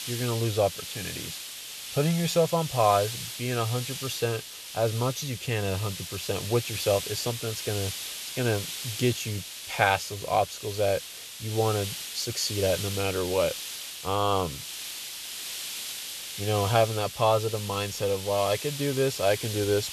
you're gonna lose opportunities putting yourself on pause being 100% as much as you can at 100% with yourself is something that's gonna it's gonna get you past those obstacles that you want to succeed at no matter what um you know having that positive mindset of well i could do this i can do this